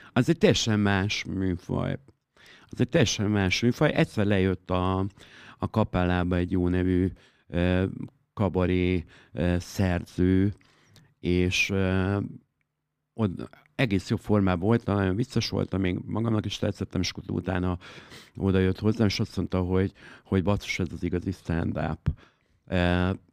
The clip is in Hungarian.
Az egy teljesen más műfaj az egy teljesen más műfaj. Egyszer lejött a, a kapálába egy jó nevű e, kabaré e, szerző, és e, ott egész jó formában volt, nagyon vicces volt, még magamnak is tetszettem, és utána oda jött hozzám, és azt mondta, hogy, hogy bacos, ez az igazi stand-up. E,